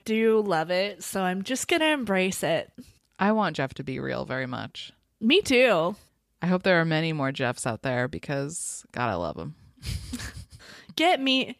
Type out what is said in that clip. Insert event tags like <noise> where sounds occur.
do love it. So I'm just going to embrace it. I want Jeff to be real very much. Me too. I hope there are many more Jeffs out there because God, I love him. <laughs> get me,